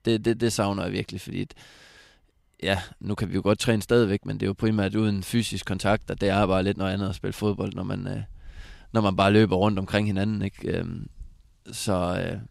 det, det, det, savner jeg virkelig, fordi ja, nu kan vi jo godt træne stadigvæk, men det er jo primært uden fysisk kontakt, og det er bare lidt noget andet at spille fodbold, når man, øh, når man bare løber rundt omkring hinanden. Ikke? Øh, så... Øh,